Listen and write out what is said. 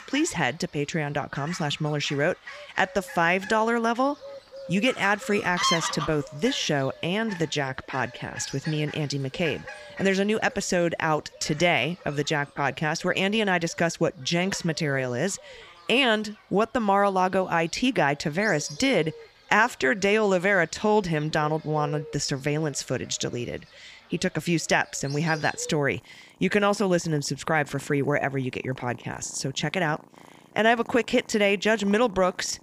please head to patreon.com slash muller she wrote at the $5 level you get ad-free access to both this show and the jack podcast with me and andy mccabe and there's a new episode out today of the jack podcast where andy and i discuss what jenk's material is and what the mar-a-lago it guy tavares did after Dale Olivera told him Donald wanted the surveillance footage deleted, he took a few steps and we have that story. You can also listen and subscribe for free wherever you get your podcasts. So check it out. And I have a quick hit today. Judge Middlebrooks